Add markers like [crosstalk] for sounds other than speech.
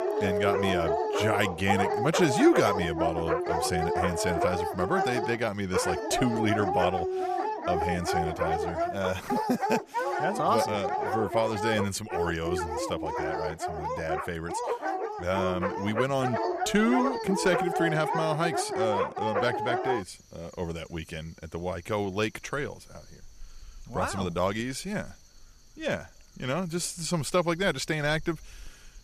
and got me a gigantic, much as you got me a bottle of, of hand sanitizer for my birthday, they got me this like two liter bottle of hand sanitizer. Uh, [laughs] That's awesome. Uh, for Father's Day, and then some Oreos and stuff like that, right? Some of the dad favorites. Um, we went on two consecutive three and a half mile hikes uh, uh, back-to-back days uh, over that weekend at the waiko lake trails out here wow. brought some of the doggies yeah yeah you know just some stuff like that just staying active